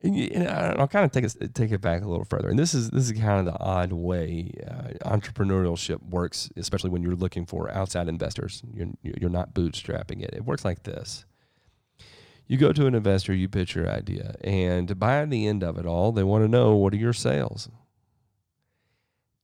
And I'll kind of take it take it back a little further. And this is this is kind of the odd way uh, entrepreneurship works, especially when you're looking for outside investors. You're, you're not bootstrapping it. It works like this: you go to an investor, you pitch your idea, and by the end of it all, they want to know what are your sales.